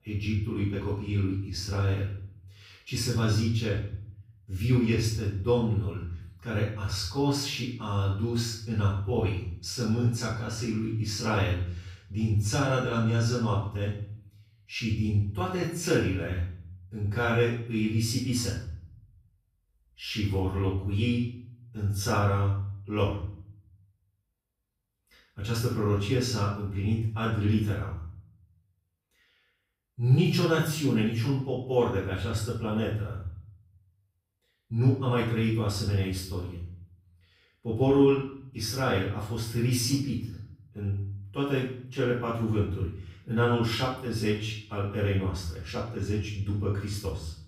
Egiptului pe copiii lui Israel, ci se va zice Viu este Domnul care a scos și a adus înapoi sămânța casei lui Israel din țara de la miază-noapte și din toate țările în care îi risipisem și vor locui în țara lor. Această prorocie s-a împlinit ad literam. Nici o națiune, nici un popor de pe această planetă nu a mai trăit o asemenea istorie. Poporul Israel a fost risipit în toate cele patru vânturi, în anul 70 al erei noastre, 70 după Hristos.